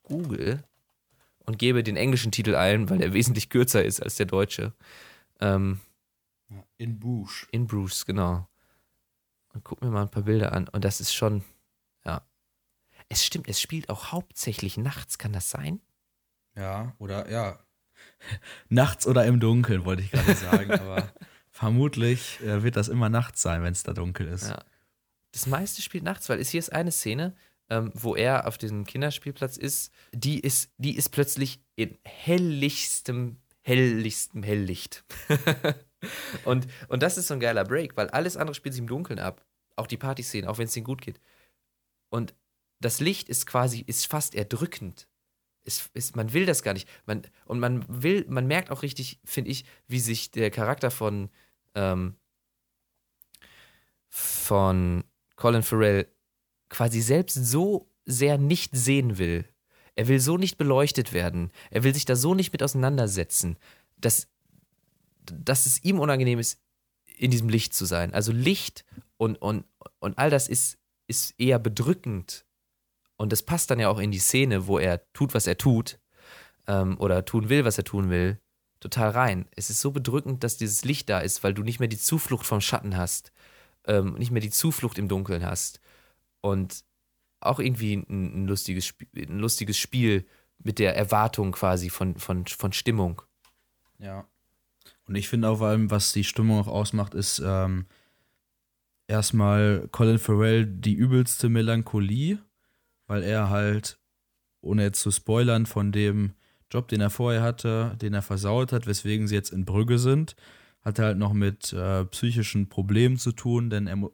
Google und gebe den englischen Titel ein, weil er wesentlich kürzer ist als der Deutsche. Ähm, In Busch. In Bruce, genau. Und guck mir mal ein paar Bilder an. Und das ist schon. Ja. Es stimmt, es spielt auch hauptsächlich nachts, kann das sein? Ja, oder ja. nachts oder im Dunkeln, wollte ich gerade sagen. Aber vermutlich wird das immer nachts sein, wenn es da dunkel ist. Ja. Das meiste spielt nachts, weil es hier ist eine Szene wo er auf diesem Kinderspielplatz ist die, ist, die ist plötzlich in helllichstem helllichstem Helllicht. und, und das ist so ein geiler Break, weil alles andere spielt sich im Dunkeln ab. Auch die Partyszenen, auch wenn es ihnen gut geht. Und das Licht ist quasi, ist fast erdrückend. Ist, ist, man will das gar nicht. Man, und man will, man merkt auch richtig, finde ich, wie sich der Charakter von ähm, von Colin Farrell Quasi selbst so sehr nicht sehen will. Er will so nicht beleuchtet werden. Er will sich da so nicht mit auseinandersetzen, dass, dass es ihm unangenehm ist, in diesem Licht zu sein. Also Licht und, und, und all das ist, ist eher bedrückend. Und das passt dann ja auch in die Szene, wo er tut, was er tut. Ähm, oder tun will, was er tun will. Total rein. Es ist so bedrückend, dass dieses Licht da ist, weil du nicht mehr die Zuflucht vom Schatten hast. Ähm, nicht mehr die Zuflucht im Dunkeln hast. Und auch irgendwie ein, ein, lustiges Spiel, ein lustiges Spiel mit der Erwartung quasi von, von, von Stimmung. Ja. Und ich finde auch, was die Stimmung auch ausmacht, ist ähm, erstmal Colin Farrell die übelste Melancholie, weil er halt, ohne jetzt zu spoilern, von dem Job, den er vorher hatte, den er versaut hat, weswegen sie jetzt in Brügge sind hat er halt noch mit äh, psychischen Problemen zu tun, denn er mu-